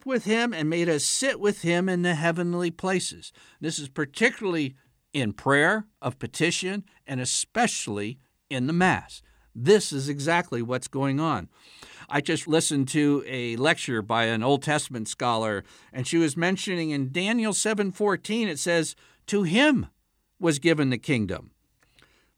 with him and made us sit with him in the heavenly places. this is particularly in prayer of petition and especially in the mass. this is exactly what's going on. i just listened to a lecture by an old testament scholar and she was mentioning in daniel 7.14 it says to him was given the kingdom.